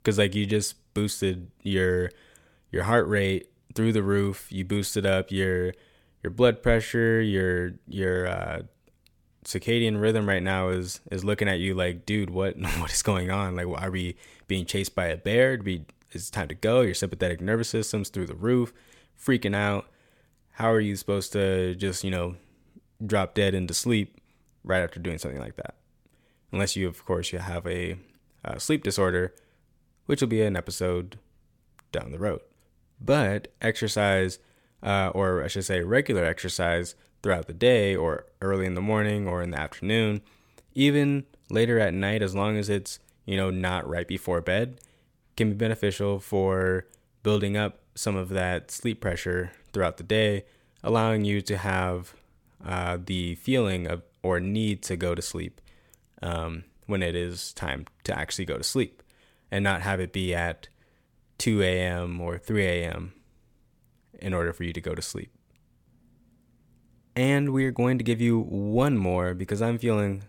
like you just boosted your your heart rate through the roof. You boosted up your your blood pressure, your your uh, circadian rhythm right now is is looking at you like, dude, what what is going on? Like, well, are we being chased by a bear? It's time to go. Your sympathetic nervous system's through the roof, freaking out. How are you supposed to just you know drop dead into sleep right after doing something like that? Unless you, of course, you have a uh, sleep disorder, which will be an episode down the road. But exercise. Uh, or I should say regular exercise throughout the day or early in the morning or in the afternoon, even later at night, as long as it's you know not right before bed, can be beneficial for building up some of that sleep pressure throughout the day, allowing you to have uh, the feeling of or need to go to sleep um, when it is time to actually go to sleep and not have it be at 2 am or 3 am in order for you to go to sleep and we are going to give you one more because i'm feeling